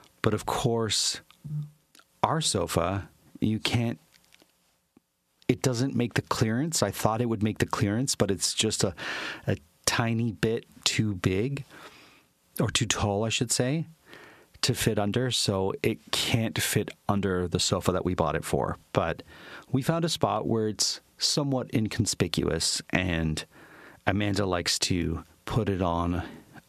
But of course, our sofa, you can't, it doesn't make the clearance. I thought it would make the clearance, but it's just a, a tiny bit too big or too tall, I should say, to fit under. So it can't fit under the sofa that we bought it for. But we found a spot where it's somewhat inconspicuous, and Amanda likes to put it on